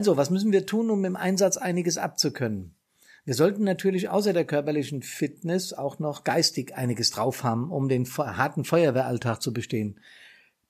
was müssen wir tun, um im Einsatz einiges abzukönnen? Wir sollten natürlich außer der körperlichen Fitness auch noch geistig einiges drauf haben, um den harten Feuerwehralltag zu bestehen.